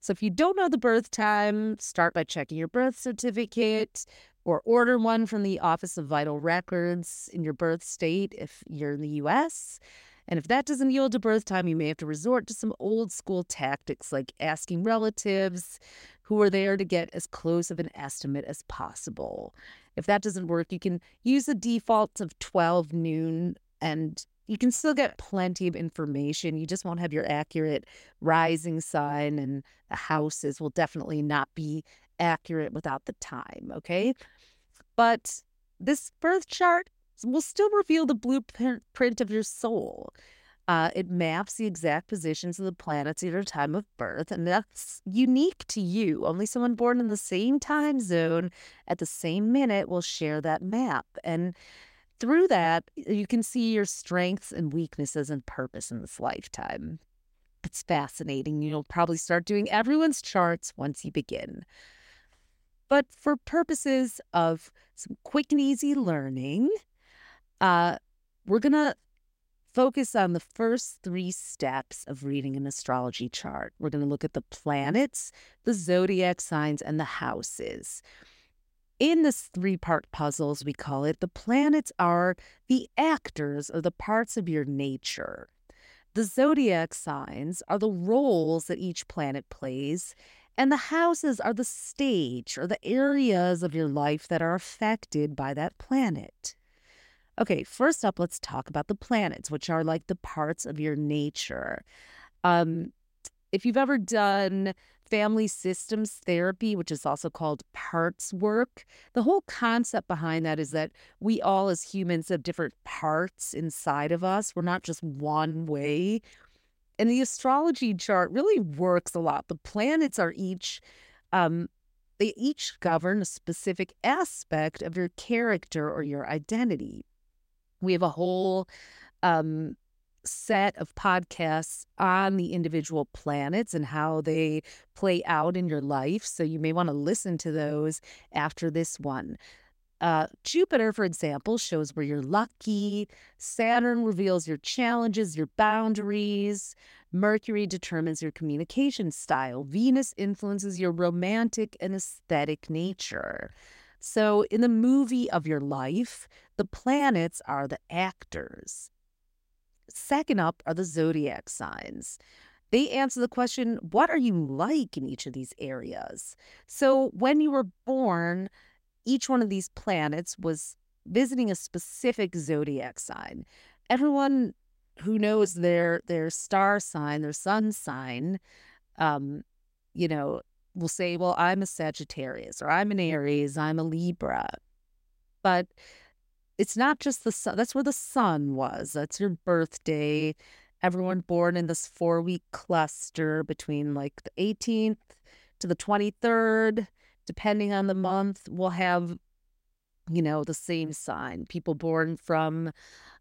so if you don't know the birth time start by checking your birth certificate or order one from the office of vital records in your birth state if you're in the us and if that doesn't yield a birth time you may have to resort to some old school tactics like asking relatives who are there to get as close of an estimate as possible? If that doesn't work, you can use the defaults of 12 noon and you can still get plenty of information. You just won't have your accurate rising sun, and the houses will definitely not be accurate without the time, okay? But this birth chart will still reveal the blueprint of your soul. Uh, it maps the exact positions of the planets at your time of birth and that's unique to you only someone born in the same time zone at the same minute will share that map and through that you can see your strengths and weaknesses and purpose in this lifetime it's fascinating you'll probably start doing everyone's charts once you begin but for purposes of some quick and easy learning uh, we're gonna Focus on the first three steps of reading an astrology chart. We're going to look at the planets, the zodiac signs, and the houses. In this three part puzzle, as we call it, the planets are the actors or the parts of your nature. The zodiac signs are the roles that each planet plays, and the houses are the stage or the areas of your life that are affected by that planet. Okay, first up, let's talk about the planets, which are like the parts of your nature. Um, if you've ever done family systems therapy, which is also called parts work, the whole concept behind that is that we all, as humans, have different parts inside of us. We're not just one way. And the astrology chart really works a lot. The planets are each, um, they each govern a specific aspect of your character or your identity. We have a whole um, set of podcasts on the individual planets and how they play out in your life. So you may want to listen to those after this one. Uh, Jupiter, for example, shows where you're lucky. Saturn reveals your challenges, your boundaries. Mercury determines your communication style. Venus influences your romantic and aesthetic nature. So in the movie of your life, the planets are the actors. Second up are the zodiac signs. They answer the question, "What are you like in each of these areas?" So when you were born, each one of these planets was visiting a specific zodiac sign. Everyone who knows their their star sign, their sun sign,, um, you know, will say, "Well, I'm a Sagittarius or I'm an Aries, I'm a Libra." But, it's not just the sun that's where the sun was that's your birthday everyone born in this four week cluster between like the 18th to the 23rd depending on the month will have you know the same sign people born from